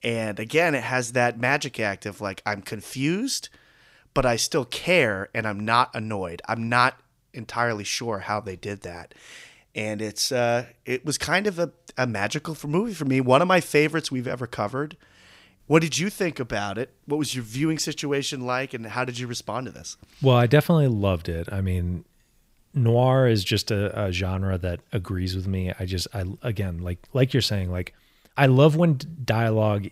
and again, it has that magic act of like, I'm confused, but I still care and I'm not annoyed. I'm not entirely sure how they did that. And it's uh it was kind of a, a magical for movie for me, one of my favorites we've ever covered. What did you think about it? What was your viewing situation like and how did you respond to this? Well, I definitely loved it. I mean, noir is just a, a genre that agrees with me i just i again like like you're saying like i love when dialogue